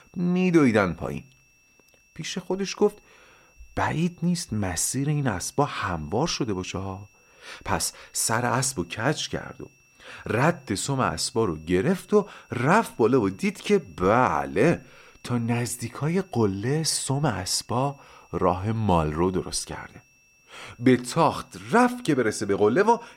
میدویدن پایین پیش خودش گفت بعید نیست مسیر این اسبا هموار شده باشه ها پس سر اسب و کچ کرد و رد سوم اسبا رو گرفت و رفت بالا و دید که بله تا نزدیکای قله سوم اسبا راه مال رو درست کرده به تاخت رفت که برسه به قله و